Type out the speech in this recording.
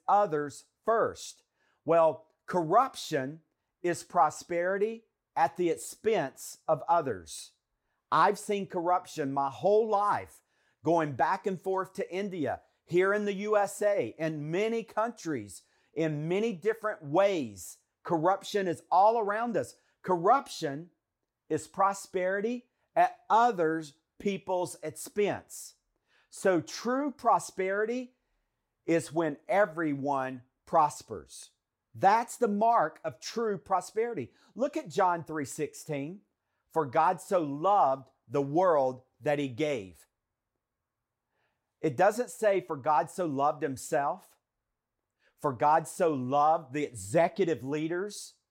others first. Well, corruption is prosperity at the expense of others. I've seen corruption my whole life going back and forth to India, here in the USA, in many countries, in many different ways. Corruption is all around us. Corruption is prosperity at others people's expense. So true prosperity is when everyone prospers. That's the mark of true prosperity. Look at John 3:16, for God so loved the world that he gave. It doesn't say for God so loved himself. For God so loved the executive leaders